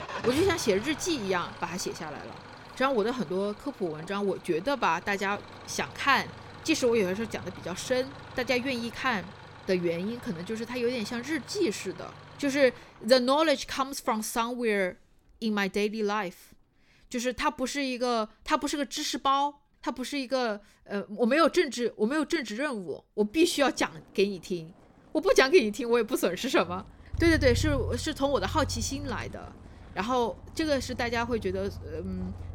，我就像写日记一样把它写下来了。实际上，我的很多科普文章，我觉得吧，大家想看，即使我有的时候讲的比较深，大家愿意看的原因，可能就是它有点像日记似的。就是 the knowledge comes from somewhere in my daily life，就是它不是一个，它不是个知识包，它不是一个，呃，我没有政治，我没有政治任务，我必须要讲给你听，我不讲给你听，我也不损失什么。对对对，是是，从我的好奇心来的。然后这个是大家会觉得，